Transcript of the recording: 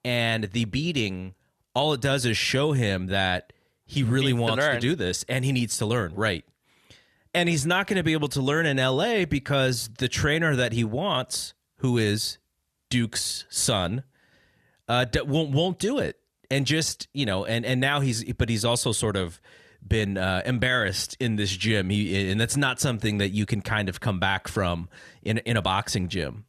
and the beating all it does is show him that he really he wants to, to do this and he needs to learn right and he's not going to be able to learn in LA because the trainer that he wants who is duke's son uh won't won't do it and just you know and and now he's but he's also sort of been uh, embarrassed in this gym, he, and that's not something that you can kind of come back from in in a boxing gym.